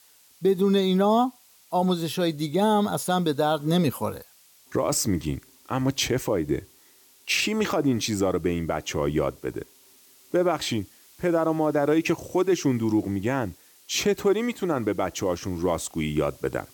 بدون اینا آموزش های دیگه هم اصلا به درد نمیخوره راست میگین اما چه فایده چی میخواد این چیزها رو به این بچه یاد بده ببخشین پدر و مادرایی که خودشون دروغ میگن چطوری میتونن به بچه هاشون راستگویی یاد بدن